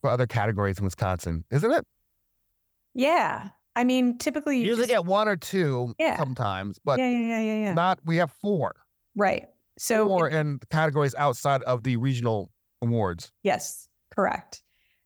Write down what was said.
other categories in Wisconsin, isn't it? Yeah. I mean, typically you Usually just, get one or two yeah. sometimes, but yeah, yeah, yeah, yeah, yeah. not we have four. Right. So four in and the categories outside of the regional awards. Yes, correct.